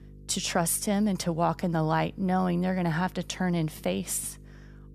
to trust him and to walk in the light knowing they're going to have to turn and face